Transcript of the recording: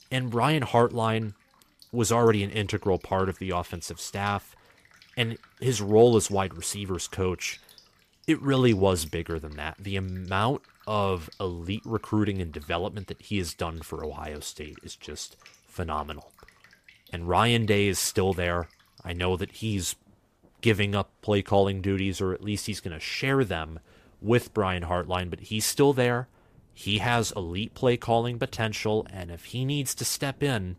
And Brian Hartline was already an integral part of the offensive staff. And his role as wide receivers coach, it really was bigger than that. The amount of elite recruiting and development that he has done for Ohio State is just phenomenal. And Ryan Day is still there. I know that he's giving up play calling duties, or at least he's going to share them with Brian Hartline, but he's still there. He has elite play calling potential. And if he needs to step in,